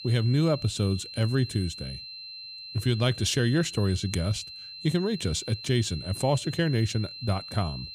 We have new episodes every Tuesday. If you'd like to share your story as a guest, you can reach us at jason at fostercarenation.com.